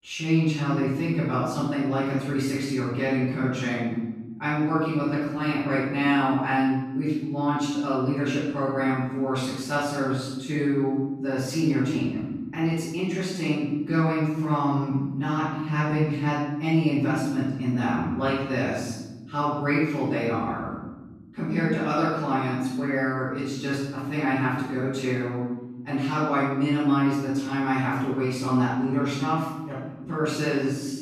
change how they think about something like a 360 or getting coaching. I'm working with a client right now, and we've launched a leadership program for successors to the senior team. And it's interesting going from not having had any investment in them like this, how grateful they are compared to other clients where it's just a thing I have to go to and how do i minimize the time i have to waste on that leader stuff yep. versus